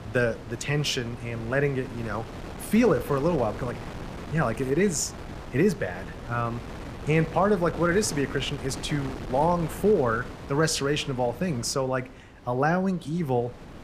the, the tension and letting it you know feel it for a little while because like yeah like it is it is bad um and part of like what it is to be a christian is to long for the restoration of all things so like allowing evil